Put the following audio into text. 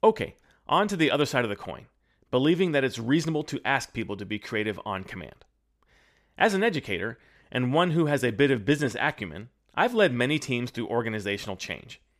Okay, on to the other side of the coin, believing that it's reasonable to ask people to be creative on command. As an educator, and one who has a bit of business acumen, I've led many teams through organizational change,